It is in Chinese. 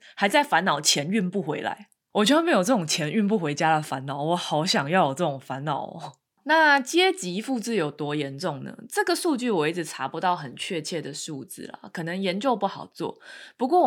，还在烦恼钱运不回来。我觉得没有这种钱运不回家的烦恼，我好想要有这种烦恼哦。那阶级复制有多严重呢？这个数据我一直查不到很确切的数字了，可能研究不好做。不过